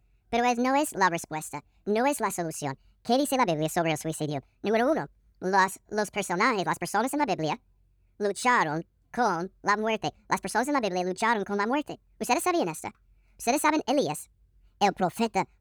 Pero no es la respuesta. No es la solución. ¿Qué dice la Biblia sobre el suicidio? Número uno, los, los personajes, las personas en la Biblia lucharon con la muerte. Las personas en la Biblia lucharon con la muerte. ¿Ustedes sabían esta? ¿Ustedes saben Elías? El profeta